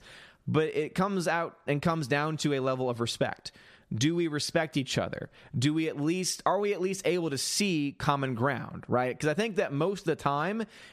But it comes out and comes down to a level of respect. Do we respect each other? Do we at least are we at least able to see common ground, right? Because I think that most of the time,